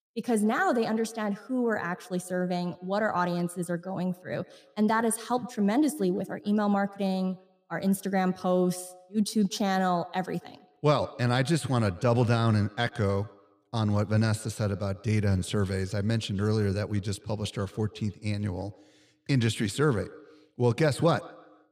because now they understand who we're actually serving, what our audiences are going through. And that has helped tremendously with our email marketing. Our Instagram posts, YouTube channel, everything. Well, and I just want to double down and echo on what Vanessa said about data and surveys. I mentioned earlier that we just published our 14th annual industry survey. Well, guess what?